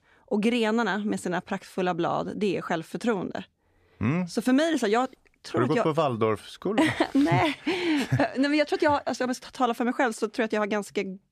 Och grenarna, med sina praktfulla blad, det är självförtroende. Mm. Så för mig är det så Tror har du gått jag... på Valdorfskolan? Nej. Nej, men jag tror att jag har ganska